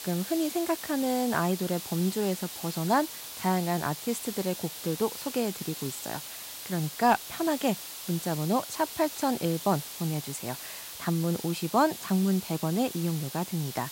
흔히 생각하는 아이돌의 범주에서 벗어난 다양한 아티스트들의 곡들도 소개해드리고 있어요. 그러니까 편하게 문자번호 샵 8001번 보내주세요. 단문 50원, 장문 100원의 이용료가 듭니다.